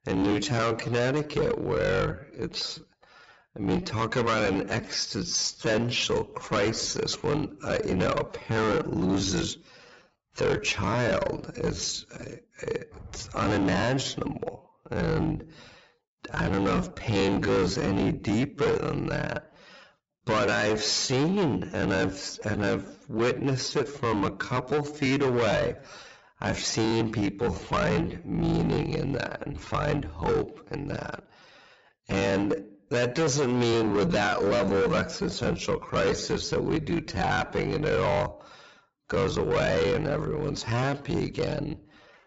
in Newtown, Connecticut, where it's. I mean, talk about an existential crisis when uh, you know a parent loses their child—it's it's unimaginable. And I don't know if pain goes any deeper than that. But I've seen, and I've and I've witnessed it from a couple feet away. I've seen people find meaning in that and find hope in that. And that doesn't mean with that level of existential crisis that we do tapping and it all goes away and everyone's happy again.